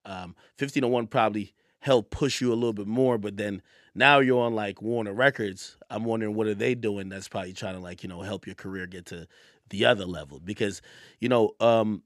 fifteen oh one probably helped push you a little bit more. But then now you're on like Warner Records. I'm wondering what are they doing? That's probably trying to like you know help your career get to. The other level, because you know, um,